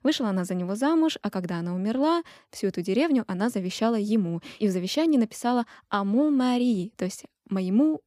Вышла она за него замуж, а когда она умерла, всю эту деревню она завещала ему. И в завещании написала «Аму Мари», то есть моему